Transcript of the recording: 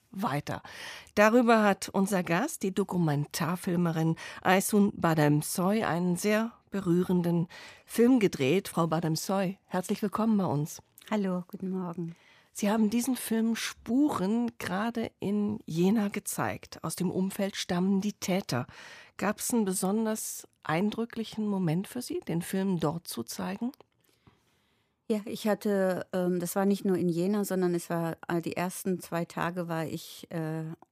weiter? Darüber hat unser Gast, die Dokumentarfilmerin Aysun Bademsoy, einen sehr berührenden Film gedreht. Frau Bademsoy, herzlich willkommen bei uns. Hallo, guten Morgen. Sie haben diesen Film Spuren gerade in Jena gezeigt. Aus dem Umfeld stammen die Täter. Gab es einen besonders eindrücklichen Moment für Sie, den Film dort zu zeigen? Ja, ich hatte, das war nicht nur in Jena, sondern es war, die ersten zwei Tage war ich